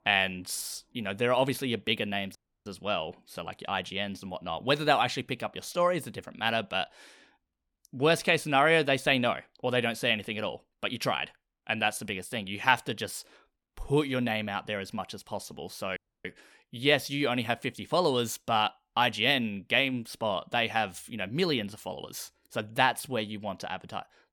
And, you know, there are obviously your bigger names as well. So, like your IGNs and whatnot. Whether they'll actually pick up your story is a different matter, but worst case scenario, they say no or they don't say anything at all. But you tried. And that's the biggest thing. You have to just put your name out there as much as possible. So, yes, you only have 50 followers, but IGN, GameSpot, they have, you know, millions of followers. So that's where you want to advertise.